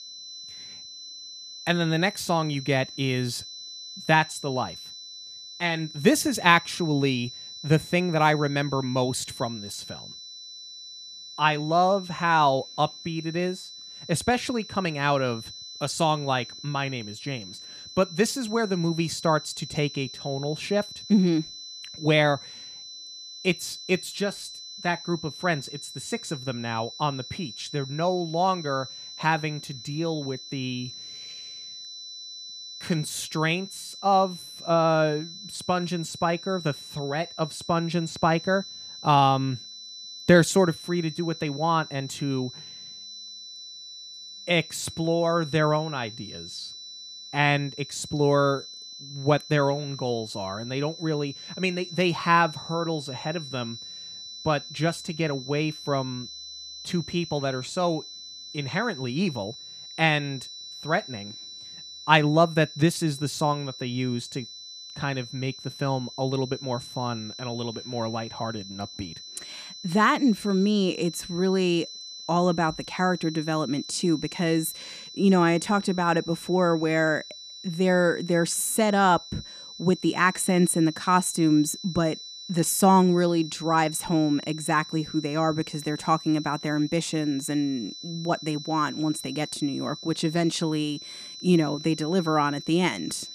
And then the next song you get is "That's the Life," and this is actually the thing that I remember most from this film. I love how upbeat it is, especially coming out of a song like "My Name Is James." But this is where the movie starts to take a tonal shift, mm-hmm. where it's it's just that group of friends. It's the six of them now on the Peach. They're no longer having to deal with the. Constraints of uh, Sponge and Spiker, the threat of Sponge and Spiker. Um, they're sort of free to do what they want and to explore their own ideas and explore what their own goals are. And they don't really, I mean, they, they have hurdles ahead of them, but just to get away from two people that are so inherently evil and threatening. I love that this is the song that they use to kind of make the film a little bit more fun and a little bit more lighthearted and upbeat. That and for me it's really all about the character development too because you know I had talked about it before where they're they're set up with the accents and the costumes but the song really drives home exactly who they are because they're talking about their ambitions and what they want once they get to New York, which eventually, you know, they deliver on at the end